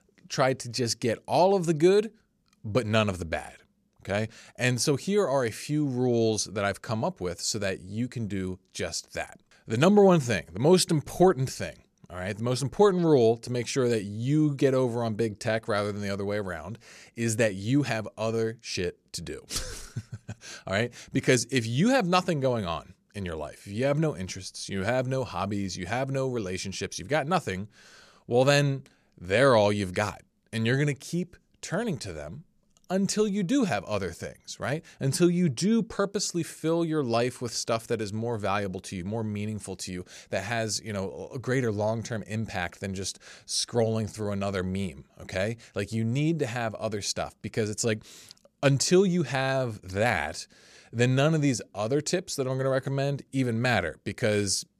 try to just get all of the good but none of the bad, okay? And so here are a few rules that I've come up with so that you can do just that. The number 1 thing, the most important thing, all right? The most important rule to make sure that you get over on big tech rather than the other way around is that you have other shit to do. all right? Because if you have nothing going on in your life, if you have no interests, you have no hobbies, you have no relationships, you've got nothing, well then they're all you've got, and you're going to keep turning to them until you do have other things, right? Until you do purposely fill your life with stuff that is more valuable to you, more meaningful to you, that has you know a greater long term impact than just scrolling through another meme, okay? Like, you need to have other stuff because it's like until you have that, then none of these other tips that I'm going to recommend even matter because